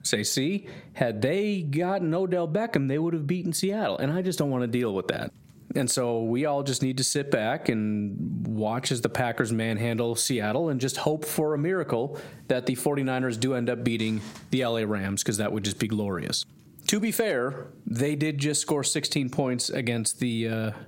Say, see? had they gotten odell beckham they would have beaten seattle and i just don't want to deal with that and so we all just need to sit back and watch as the packers manhandle seattle and just hope for a miracle that the 49ers do end up beating the la rams because that would just be glorious to be fair they did just score 16 points against the, uh,